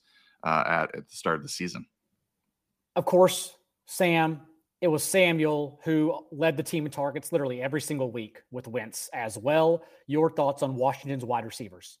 uh, at at the start of the season. Of course, Sam. It was Samuel who led the team in targets, literally every single week, with Wince as well. Your thoughts on Washington's wide receivers?